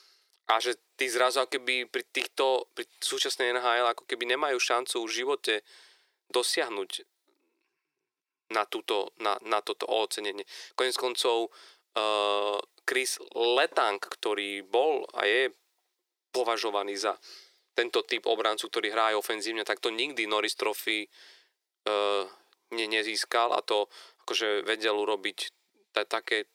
a že tí zrazu ako keby pri, týchto, pri súčasnej NHL ako keby nemajú šancu v živote dosiahnuť. Na, túto, na, na toto ocenenie. Koniec koncov, uh, Chris Letang, ktorý bol a je považovaný za tento typ obráncu, ktorý hrá aj ofenzívne, tak to nikdy Noristrofy uh, nie, nezískal a to, že akože, vedel urobiť